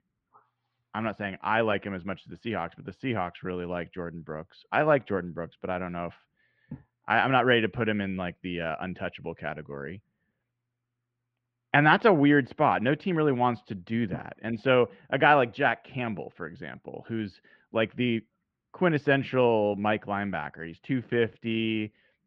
i'm not saying i like him as much as the seahawks but the seahawks really like jordan brooks i like jordan brooks but i don't know if I, i'm not ready to put him in like the uh, untouchable category and that's a weird spot no team really wants to do that and so a guy like jack campbell for example who's like the quintessential mike linebacker he's 250